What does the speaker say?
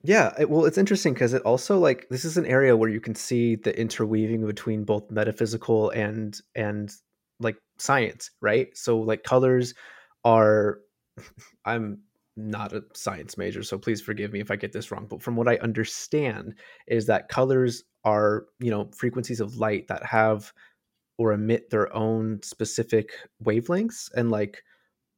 Yeah. It, well, it's interesting because it also like this is an area where you can see the interweaving between both metaphysical and and like science, right? So, like colors are I'm not a science major so please forgive me if I get this wrong but from what I understand is that colors are you know frequencies of light that have or emit their own specific wavelengths and like